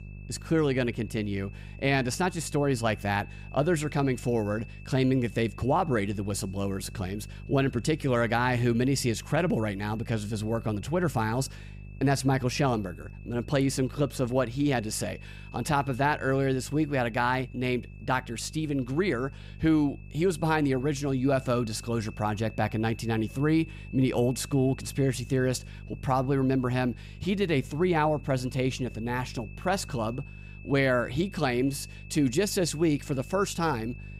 is clearly going to continue. And it's not just stories like that. Others are coming forward claiming that they've corroborated the whistleblowers' claims. One in particular, a guy who many see as credible right now because of his work on the Twitter files. And that's Michael Schellenberger. I'm going to play you some clips of what he had to say. On top of that, earlier this week, we had a guy named Dr. Stephen Greer, who he was behind the original UFO disclosure project back in 1993. Many old school conspiracy theorists will probably remember him. He did a three hour presentation at the National Press Club where he claims to just this week, for the first time